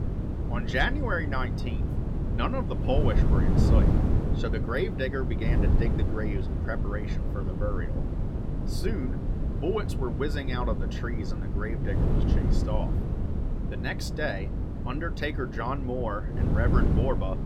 On January 19th, none of the Polish were in sight, so the gravedigger began to dig the graves in preparation for the burial. Soon, bullets were whizzing out of the trees and the gravedigger was chased off. The next day, Undertaker John Moore and Reverend Borba